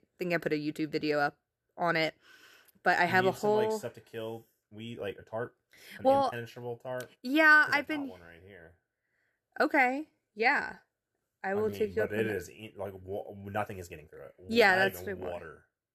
think I put a YouTube video up on it. But you I have need a whole some, like, stuff to kill weed, like a tarp, an well, impenetrable tarp. Yeah, I've, I've been one right here. Okay, yeah, I will I mean, take. You but it, it is like w- nothing is getting through it. We yeah, that's like what water. I